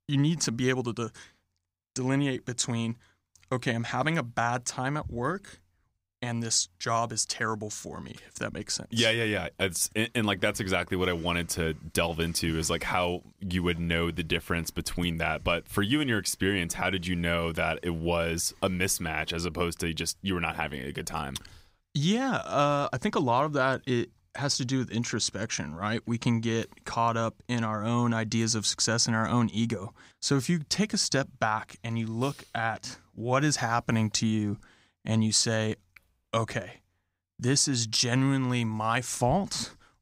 you need to be able to de- Delineate between okay, I'm having a bad time at work, and this job is terrible for me. If that makes sense. Yeah, yeah, yeah. It's and, and like that's exactly what I wanted to delve into is like how you would know the difference between that. But for you and your experience, how did you know that it was a mismatch as opposed to just you were not having a good time? Yeah, uh, I think a lot of that it. Has to do with introspection, right? We can get caught up in our own ideas of success and our own ego. So if you take a step back and you look at what is happening to you and you say, okay, this is genuinely my fault,